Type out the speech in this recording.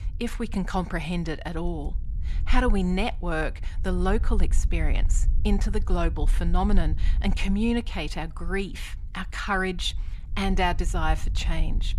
if we can comprehend it at all? How do we network the local experience into the global phenomenon and communicate our grief, our courage, and our desire for change?